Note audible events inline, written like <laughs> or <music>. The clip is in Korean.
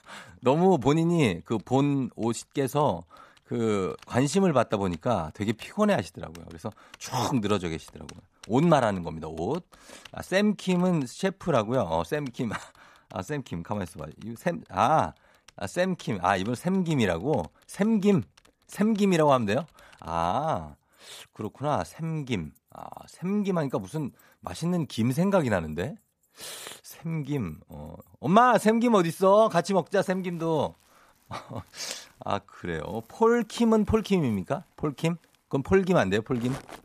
<laughs> 너무 본인이 그본 옷께서 그 관심을 받다 보니까 되게 피곤해하시더라고요. 그래서 쭉 늘어져 계시더라고요. 옷 말하는 겁니다. 옷샘 아, 킴은 셰프라고요. 어, 샘킴샘킴 아, 카만 있어봐요. 아, 샘아샘킴아이분 샘김. 샘김이라고 샘김 샘김이라고 하면 돼요. 아 그렇구나. 샘김 아 샘김 하니까 무슨 맛있는 김 생각이 나는데 샘김 어, 엄마 샘김 어딨어 같이 먹자 샘김도 <laughs> 아, 그래요. 폴킴은 폴킴입니까? 폴킴? 그건 폴김 안 돼요? 폴김?